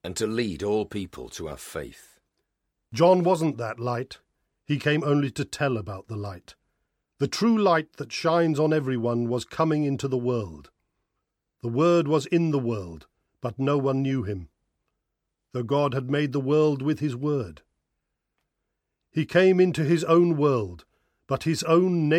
and to lead all people to our faith. John wasn't that light. He came only to tell about the light. The true light that shines on everyone was coming into the world. The Word was in the world, but no one knew him. Though God had made the world with His Word, he came into his own world, but his own